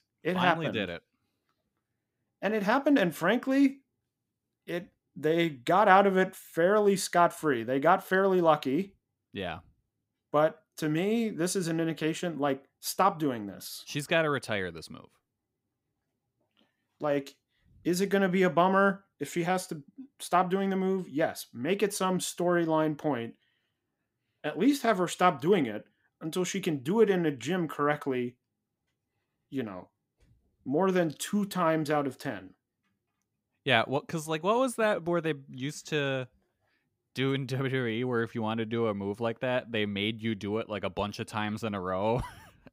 finally happened. did it, and it happened. And frankly, it they got out of it fairly scot free. They got fairly lucky. Yeah, but to me, this is an indication. Like, stop doing this. She's got to retire this move. Like, is it going to be a bummer if she has to stop doing the move? Yes, make it some storyline point. At least have her stop doing it until she can do it in a gym correctly. You know, more than two times out of ten. Yeah. What? Because, like, what was that? Where they used to do in WWE, where if you wanted to do a move like that, they made you do it like a bunch of times in a row